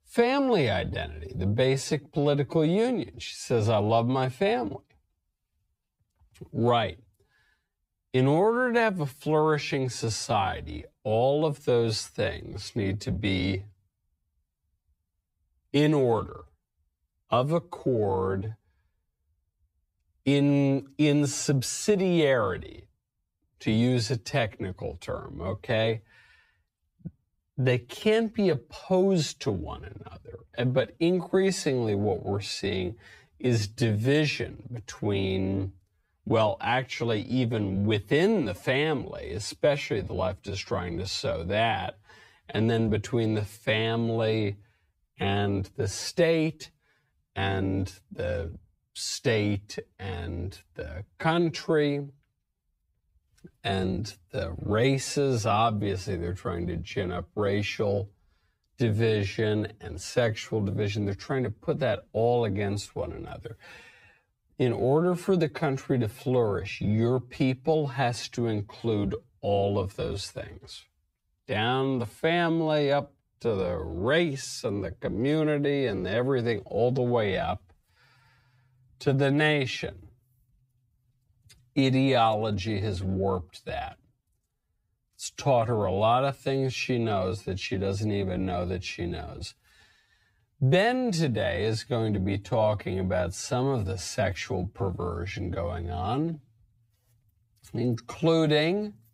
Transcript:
family identity, the basic political union. She says I love my family. Right. In order to have a flourishing society, all of those things need to be in order, of accord in in subsidiarity to use a technical term, okay? They can't be opposed to one another. But increasingly what we're seeing is division between well, actually, even within the family, especially the left is trying to sow that. And then between the family and the state, and the state and the country, and the races, obviously they're trying to gin up racial division and sexual division. They're trying to put that all against one another. In order for the country to flourish, your people has to include all of those things down the family, up to the race and the community, and everything, all the way up to the nation. Ideology has warped that taught her a lot of things she knows that she doesn't even know that she knows ben today is going to be talking about some of the sexual perversion going on including